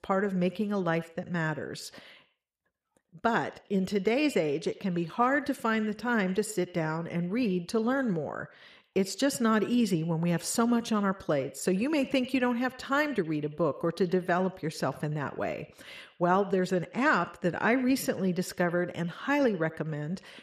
part of making a life that matters. But in today's age, it can be hard to find the time to sit down and read to learn more. It's just not easy when we have so much on our plates, so you may think you don't have time to read a book or to develop yourself in that way. Well, there's an app that I recently discovered and highly recommend.